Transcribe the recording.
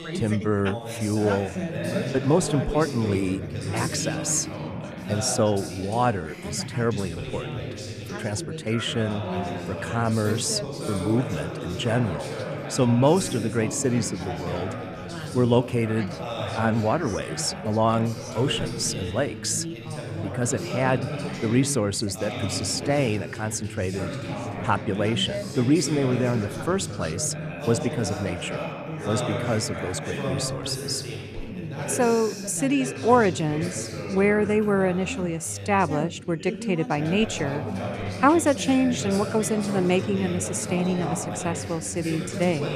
timber, fuel, but most importantly, Access. And so, water is terribly important for transportation, for commerce, for movement in general. So, most of the great cities of the world were located on waterways, along oceans and lakes, because it had the resources that could sustain a concentrated population. The reason they were there in the first place was because of nature, was because of those great resources. So, cities' origins, where they were initially established, were dictated by nature. How has that changed, and what goes into the making and the sustaining of a successful city today?